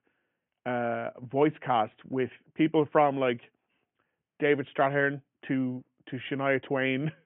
uh, voice cast with people from like David Strathearn to. To Shania Twain,